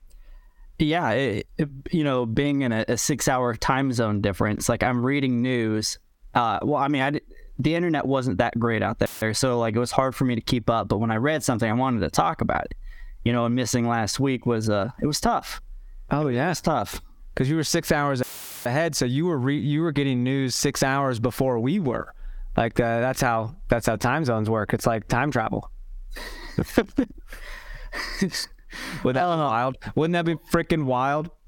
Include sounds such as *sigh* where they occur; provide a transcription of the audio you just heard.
yeah it, it, you know being in a, a six hour time zone difference like i'm reading news uh, well i mean i did, the internet wasn't that great out there, so like it was hard for me to keep up. But when I read something, I wanted to talk about it. You know, missing last week was uh, it was tough. Oh yeah, it's tough. Because you were six hours ahead, so you were re- you were getting news six hours before we were. Like uh, that's how that's how time zones work. It's like time travel. *laughs* *laughs* *laughs* With wild, wouldn't that be freaking wild?